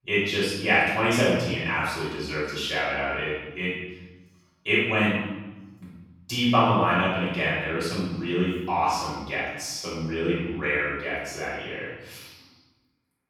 It just yeah, 2017 absolutely deserves a shout out. It it it went deep on the lineup, and again, there were some really awesome gets, some really rare gets that year